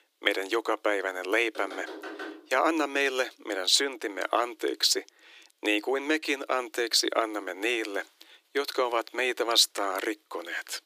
meidän joka jokapäiväinen leipämme, ja anna meille meidän syntimme anteeksi, niin kuin mekin anteeksi annamme niille, jotka ovat meitä vastaan rikkoneet.